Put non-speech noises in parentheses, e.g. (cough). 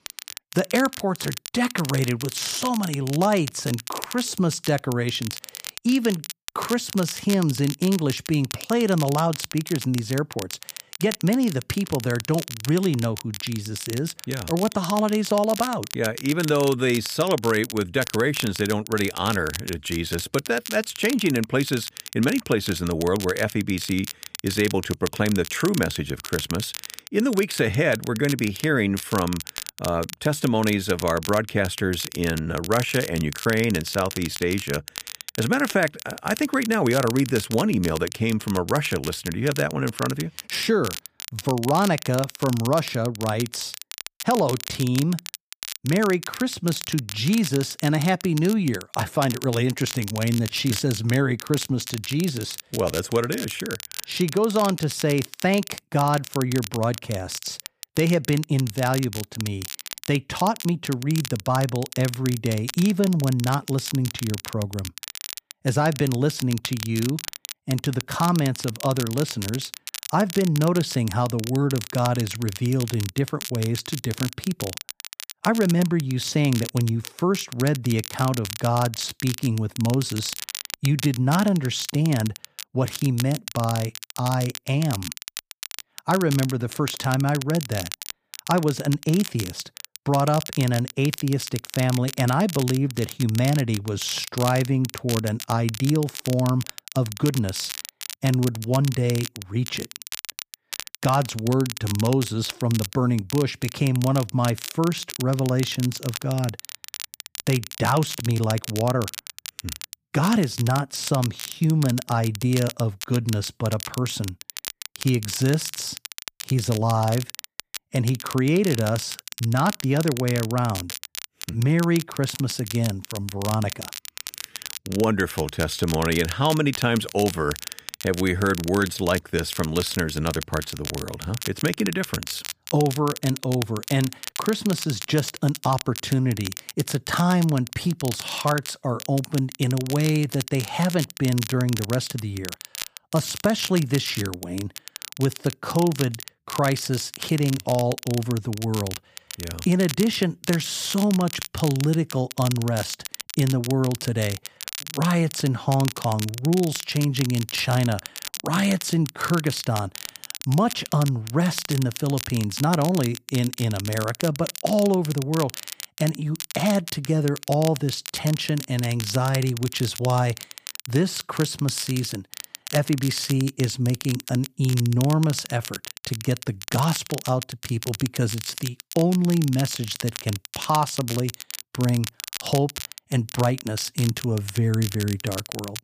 the airports are decorated with so many lights and Christmas decorations, even Christmas hymns in English being played on the loudspeakers in these airports. Yet many of the people there don't really know who Jesus is yeah. or what the holiday's all about. Yeah, even though they celebrate with decorations, they don't really honor Jesus. But that—that's changing in places, in many places in the world where FEBC is able to proclaim the true message of Christmas. In the weeks ahead, we're going to be hearing from uh, testimonies of our broadcasters in uh, Russia and Ukraine and Southeast Asia. As a matter of fact, I think right now we ought to read this one email that came from a Russia listener. Do you have that one in front of you? Sure. Veronica from Russia writes, Hello, team. Merry Christmas to Jesus and a Happy New Year. I find it really interesting, Wayne, that she says, (laughs) Merry Christmas to Jesus. Well, that's what it is, sure. She goes on to say, Thank God for your broadcasts. They have been invaluable to me. They taught me to read the Bible every day, even when not listening to your program. As I've been listening to you and to the comments of other listeners, I've been noticing how the Word of God is revealed in different ways to different people. I remember you saying that when you first read the account of God speaking with Moses, you did not understand what he meant by, I am. I remember the first time I read that. I was an atheist. Brought up in an atheistic family, and I believed that humanity was striving toward an ideal form of goodness and would one day reach it. God's word to Moses from the burning bush became one of my first revelations of God. They doused me like water. Hmm. God is not some human idea of goodness, but a person. He exists, He's alive, and He created us. Not the other way around. Hmm. Merry Christmas again from Veronica. Wonderful testimony. And how many times over have we heard words like this from listeners in other parts of the world? Huh? It's making a difference. Over and over. And Christmas is just an opportunity. It's a time when people's hearts are opened in a way that they haven't been during the rest of the year, especially this year, Wayne, with the COVID crisis hitting all over the world. Yeah. In addition, there's so much political unrest in the world today. Riots in Hong Kong, rules changing in China, riots in Kyrgyzstan, much unrest in the Philippines, not only in, in America, but all over the world. And you add together all this tension and anxiety, which is why this Christmas season, FEBC is making an enormous effort to get the gospel out to people because it's the only message that can possibly bring hope and brightness into a very very dark world